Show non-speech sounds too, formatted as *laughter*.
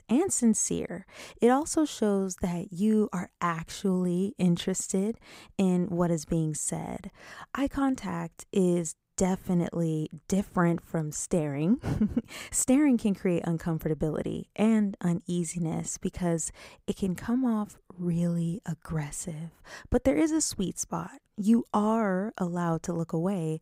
and sincere. It also shows that you are actually interested in what is being said. Eye contact is definitely different from staring. *laughs* staring can create uncomfortability and uneasiness because it can come off really aggressive, but there is a sweet spot. You are allowed to look away